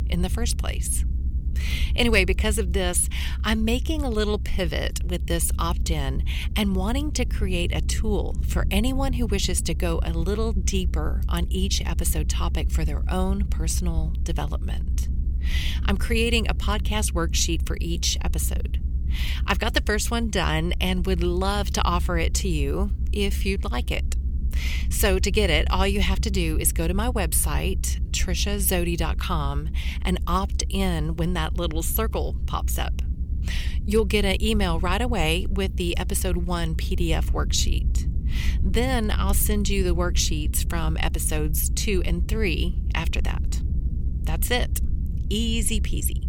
in the first place. Anyway, because of this, I'm making a little pivot with this opt in and wanting to create a tool for anyone who wishes to go a little deeper on each episode topic for their own personal development. I'm creating a podcast worksheet for each episode. I've got the first one done and would love to offer it to you if you'd like it. So to get it, all you have to do is go to my website, trishazodi.com, and opt in when that little circle pops up. You'll get an email right away with the episode 1 PDF worksheet. Then I'll send you the worksheets from episodes 2 and 3 after that. That's it easy peasy.